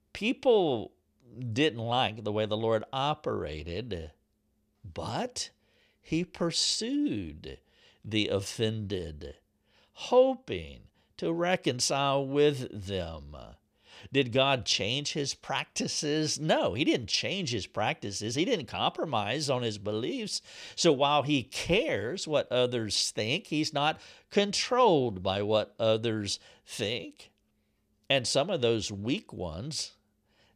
People didn't like the way the Lord operated, but he pursued the offended, hoping to reconcile with them. Did God change his practices? No, he didn't change his practices. He didn't compromise on his beliefs. So while he cares what others think, he's not controlled by what others think. And some of those weak ones